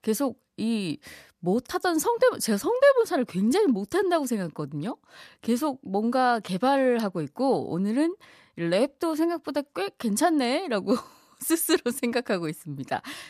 계속 이, 못하던 성대, 제가 성대모사를 굉장히 못한다고 생각했거든요. 계속 뭔가 개발 하고 있고, 오늘은 랩도 생각보다 꽤 괜찮네? 라고 스스로 생각하고 있습니다.